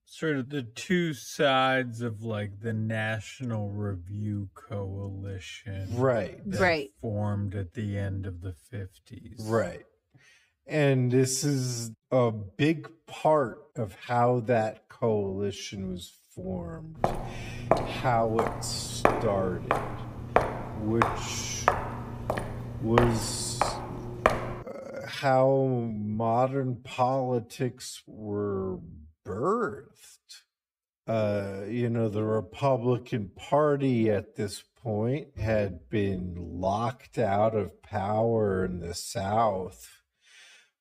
Sort of the two sides of like the National Review Coalition that formed at the end of the 50s. Right. And this is a big part of how that coalition was formed, how it started, which was uh, how modern politics were birthed. Uh, You know, the Republican Party at this point had been locked out of power in the South